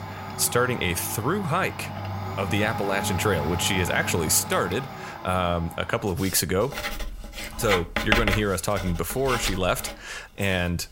starting a through hike of the Appalachian Trail, which she has actually started um, a couple of weeks ago. So you're going to hear us talking before she left. And